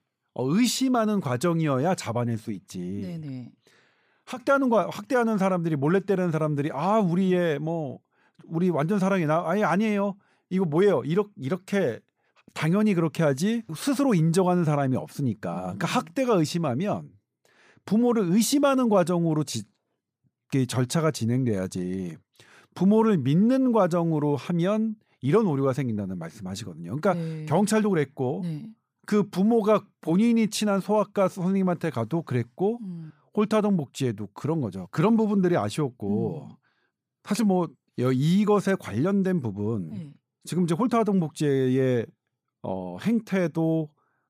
의심하는 과정이어야 잡아낼 수 있지 네네. 학대하는 과학대하는 사람들이 몰래 때리는 사람들이 아 우리의 뭐 우리 완전 사랑이나 아니 아니에요. 이거 뭐예요 이렇게, 이렇게 당연히 그렇게 하지 스스로 인정하는 사람이 없으니까 그 그러니까 학대가 의심하면 부모를 의심하는 과정으로 지, 절차가 진행돼야지 부모를 믿는 과정으로 하면 이런 오류가 생긴다는 말씀하시거든요 그러니까 네. 경찰도 그랬고 네. 그 부모가 본인이 친한 소아과 선생님한테 가도 그랬고 음. 홀타동 복지에도 그런 거죠 그런 부분들이 아쉬웠고 음. 사실 뭐 이것에 관련된 부분 네. 지금 이제 홀터아동 복지의 어 행태도